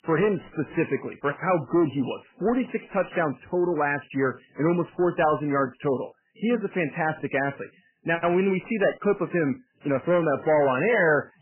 for him specifically for how good he was. Forty-six touchdowns total last year, and almost four thousand yards total. He is a fantastic athlete. Now, when we see that clip of him, you know, throwing that ball on air